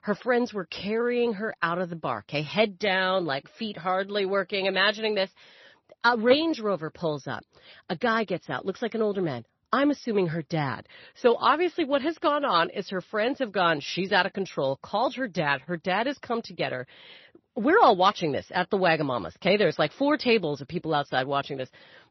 her friends were carrying her out of the bar, okay, head down. Down, like feet hardly working, imagining this. A Range Rover pulls up. A guy gets out, looks like an older man. I'm assuming her dad. So, obviously, what has gone on is her friends have gone, she's out of control, called her dad. Her dad has come to get her. We're all watching this at the Wagamamas, okay? There's like four tables of people outside watching this.